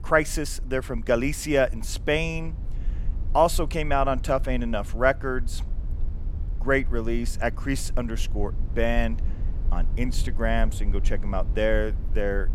Crisis. They're from Galicia in Spain. Also came out on Tough Ain't Enough Records. Great release at Chris underscore Band on Instagram, so you can go check them out there. Their